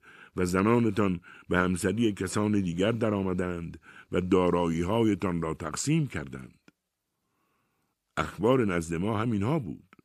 و زنانتان به همسری کسان دیگر درآمدند و دارایی هایتان را تقسیم کردند. اخبار نزد ما همین ها بود.